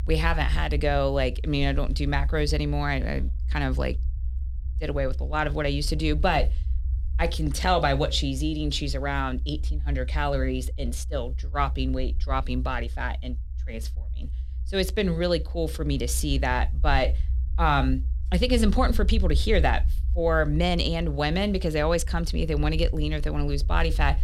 we haven't had to go like i mean i don't do macros anymore i, I kind of like did away with a lot of what i used to do but i can tell by what she's eating she's around 1800 calories and still dropping weight dropping body fat and transforming so it's been really cool for me to see that but um, i think it's important for people to hear that for men and women because they always come to me they want to get leaner they want to lose body fat